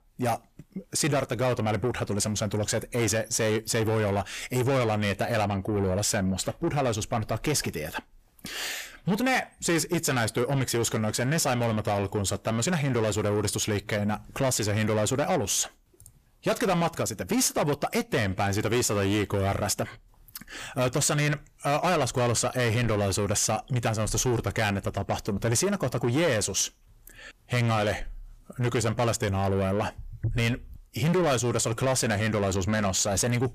Ja Siddhartha Gautama, eli Buddha, tuli semmoiseen tulokseen, että ei, se, se, ei, se ei, voi olla, ei voi olla niin, että elämän kuuluu olla semmoista. Buddhalaisuus painottaa keskitietä. Mutta ne siis itsenäistyi omiksi uskonnoikseen, ne sai molemmat alkunsa tämmöisenä hindulaisuuden uudistusliikkeinä klassisen hindulaisuuden alussa. Jatketaan matkaa sitten 500 vuotta eteenpäin siitä 500 JKRstä. Tuossa niin ajalaskualussa ei hindulaisuudessa mitään semmoista suurta käännettä tapahtunut. Eli siinä kohtaa kun Jeesus hengaili nykyisen Palestina-alueella, niin hindulaisuudessa oli klassinen hindulaisuus menossa ja se niin kuin